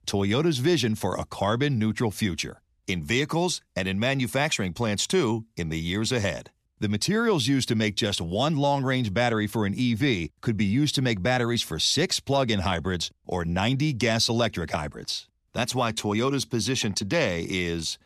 Toyota's vision for a carbon neutral future. In vehicles and in manufacturing plants, too, in the years ahead. The materials used to make just one long range battery for an EV could be used to make batteries for six plug in hybrids or 90 gas electric hybrids. That's why Toyota's position today is